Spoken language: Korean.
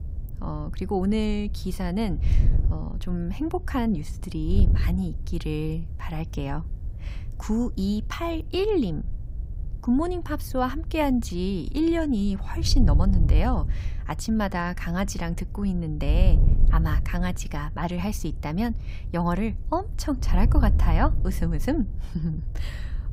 어, 그리고 오늘 기사는, 어, 좀 행복한 뉴스들이 많이 있기를 바랄게요. 9281님. 굿모닝 팝스와 함께 한지 1년이 훨씬 넘었는데요. 아침마다 강아지랑 듣고 있는데 아마 강아지가 말을 할수 있다면 영어를 엄청 잘할 것 같아요. 웃음 웃음.